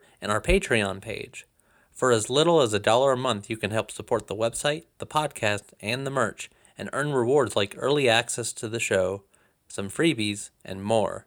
and our Patreon page. For as little as a dollar a month, you can help support the website, the podcast, and the merch, and earn rewards like early access to the show some freebies and more.